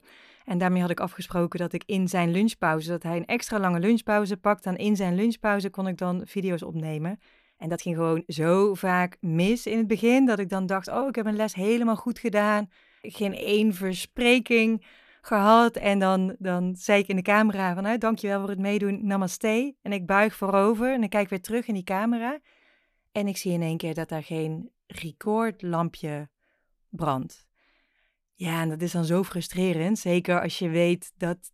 En daarmee had ik afgesproken dat ik in zijn lunchpauze, dat hij een extra lange lunchpauze pakt, dan in zijn lunchpauze kon ik dan video's opnemen. En dat ging gewoon zo vaak mis in het begin, dat ik dan dacht, oh, ik heb mijn les helemaal goed gedaan. Ik heb geen één verspreking gehad en dan, dan zei ik in de camera van, nou, dankjewel voor het meedoen, namaste. En ik buig voorover en ik kijk weer terug in die camera en ik zie in één keer dat daar geen recordlampje brandt. Ja, en dat is dan zo frustrerend, zeker als je weet dat